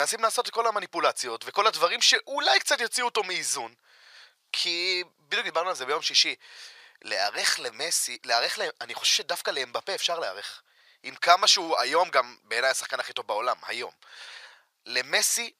לעשות את כל המניפולציות וכל הדברים שאולי קצת יוציאו אותו מאיזון. כי בדיוק דיברנו על זה ביום שישי. להיערך למסי, להיערך אני חושב שדווקא לאמבפה אפשר להיערך. עם כמה שהוא היום גם בעיניי השחקן הכי טוב בעולם, היום. למסי,